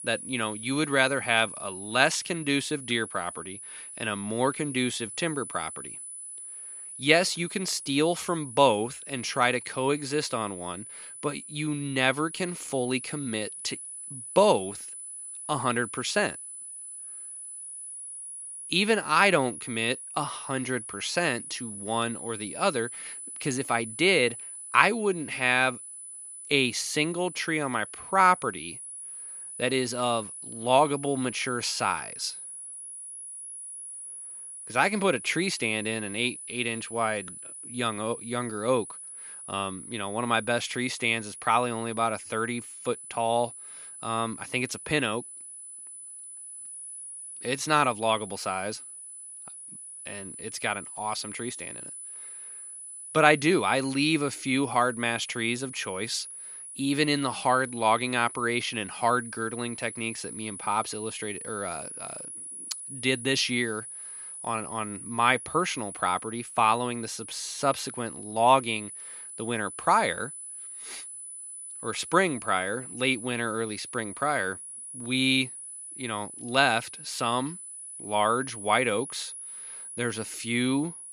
that you know you would rather have a less conducive deer property and a more conducive timber property Yes, you can steal from both and try to coexist on one, but you never can fully commit to both 100%. Even I don't commit 100% to one or the other because if I did, I wouldn't have a single tree on my property that is of loggable mature size. Because I can put a tree stand in an eight eight inch wide young younger oak. Um, you know, one of my best tree stands is probably only about a 30 foot tall. Um, I think it's a pin oak. It's not of loggable size, and it's got an awesome tree stand in it. But I do. I leave a few hard mass trees of choice, even in the hard logging operation and hard girdling techniques that me and Pops illustrated or uh, uh, did this year. On, on my personal property following the sub- subsequent logging the winter prior or spring prior late winter early spring prior we you know left some large white oaks there's a few